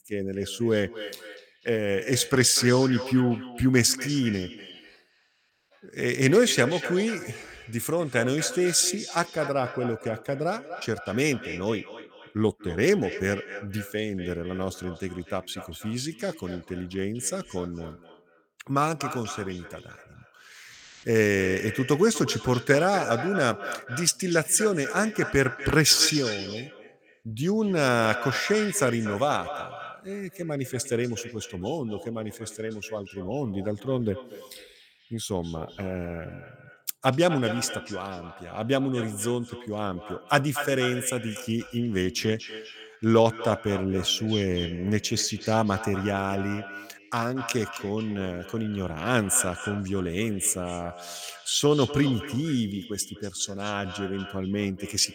nelle sue eh, espressioni più, più meschine. E noi siamo qui di fronte a noi stessi. Accadrà quello che accadrà. Certamente, noi lotteremo per difendere la nostra integrità psicofisica con intelligenza, con, ma anche con serenità d'animo. E, e tutto questo ci porterà ad una distillazione anche per pressione di una coscienza rinnovata eh, che manifesteremo su questo mondo, che manifesteremo su altri mondi. D'altronde. Insomma, eh, abbiamo una vista più ampia, abbiamo un orizzonte più ampio, a differenza di chi invece lotta per le sue necessità materiali anche con, con ignoranza, con violenza. Sono primitivi questi personaggi eventualmente che si